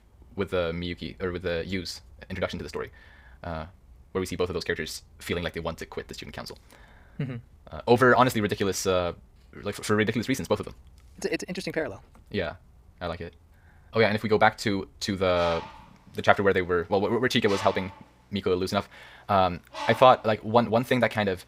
with the Miyuki or with the Yuu's introduction to the story, uh, where we see both of those characters feeling like they want to quit the student council. Mm-hmm. Uh, over honestly ridiculous uh like f- for ridiculous reasons both of them it's a, it's an interesting parallel yeah i like it oh yeah and if we go back to to the the chapter where they were well wh- where chica was helping miko lose enough um i thought like one one thing that kind of